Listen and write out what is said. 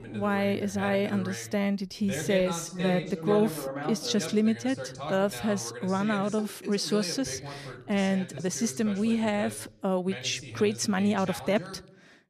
why, as I understand it, he says that the growth is just limited. Earth has run out of resources and the system we have, uh, which creates money out of debt.